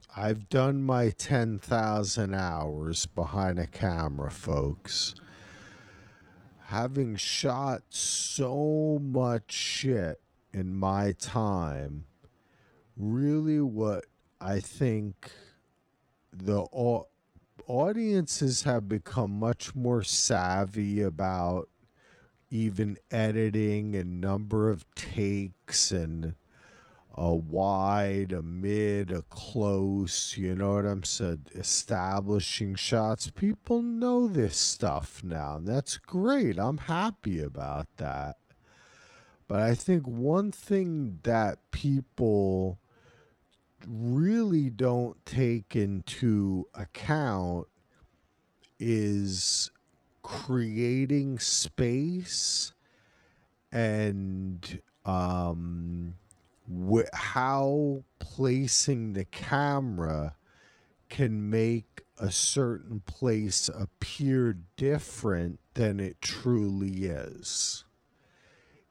I've done my ten thousand hours behind a camera, folks. Having shot so much shit in my time, really, what I think the au- audiences have become much more savvy about even editing, and number of takes, and a wide, a mid, a close. You know what I'm saying? Establishing shots. People know this stuff now, and that's great. I'm happy about that. But I think one thing that people really don't take into account is Creating space and um, wh- how placing the camera can make a certain place appear different than it truly is.